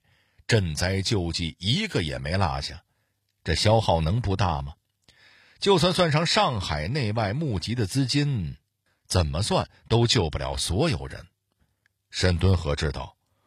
赈灾救济一个也没落下，这消耗能不大吗？就算算上上海内外募集的资金，怎么算都救不了所有人。沈敦和知道